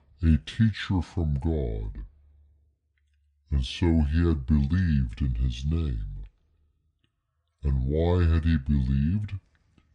a teacher from God. And so he had believed in his name. And why had he believed?